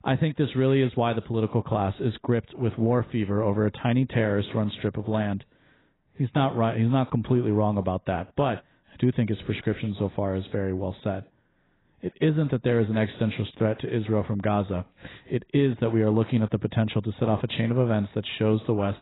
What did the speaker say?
I think this really is why the political class is gripped with war fever over a tiny terrorist run strip of land. He's not, right, he's not completely wrong about that, but I do think his prescription so far is very well said. It isn't that there is an existential threat to Israel from Gaza. It is that we are looking at the potential to set off a chain of events that shows the